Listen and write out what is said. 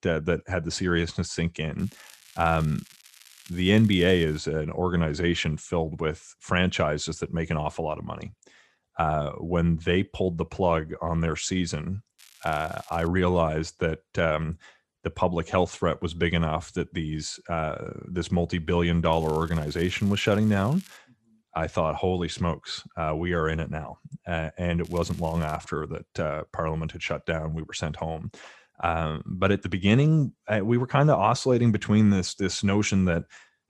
uh, that had the seriousness sink in. Um, the NBA is an organization filled with franchises that make an awful lot of money. Uh, when they pulled the plug on their season, uh, I realized that um, the public health threat was big enough that these uh, this multi billion dollar organization was shutting down. Mm-hmm. I thought, holy smokes, uh, we are in it now. Uh, and it wasn't long after that uh, Parliament had shut down, we were sent home. Um, but at the beginning, uh, we were kind of oscillating between this this notion that,